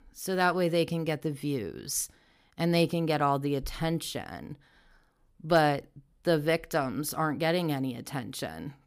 So that way they can get the views and they can get all the attention. But the victims aren't getting any attention.